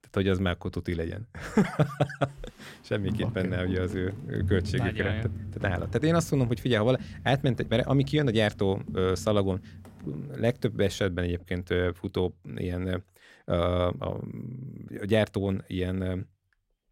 Tehát, hogy az már legyen. Semmiképpen okay. nem, hogy az ő költségekre, Tehát állat. Tehát én azt mondom, hogy figyelj, ha valami átment, mert ami jön a gyártó szalagon, legtöbb esetben egyébként futó ilyen a gyártón ilyen